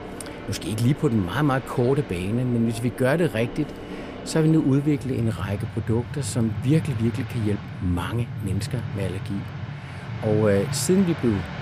Måske ikke lige på den meget, meget korte bane, men hvis vi gør det rigtigt, så har vi nu udviklet en række produkter, som virkelig, virkelig kan hjælpe mange mennesker med allergi. Og øh, siden vi blev,